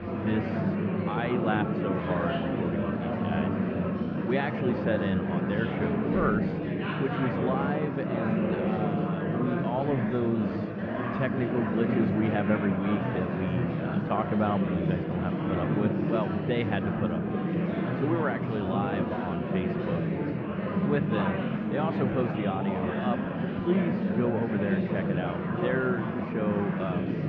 this, I laughed so hard recording with these guys. We actually set in on their show first, which was live, and uh, we, all of those technical glitches we have every week that we uh, talk about, but you guys don't have to put up with, well, they had to put up with it. So we were actually live on Facebook with them. They also post the audio up. Please go over there and check it out. Their show, um,